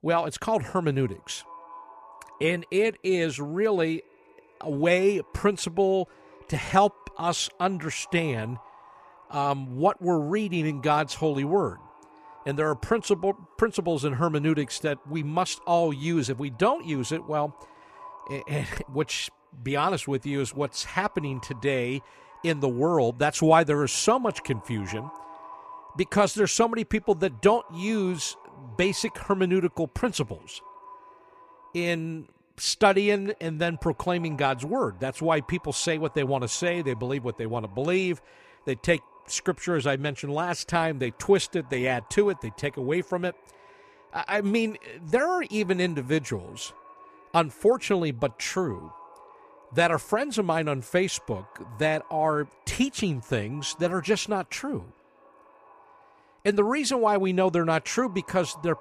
well, it's called hermeneutics. And it is really a way, a principle to help us understand um, what we're reading in God's holy word and there are principle, principles in hermeneutics that we must all use if we don't use it well which be honest with you is what's happening today in the world that's why there is so much confusion because there's so many people that don't use basic hermeneutical principles in studying and then proclaiming god's word that's why people say what they want to say they believe what they want to believe they take Scripture, as I mentioned last time, they twist it, they add to it, they take away from it. I mean, there are even individuals, unfortunately, but true, that are friends of mine on Facebook that are teaching things that are just not true. And the reason why we know they're not true because they're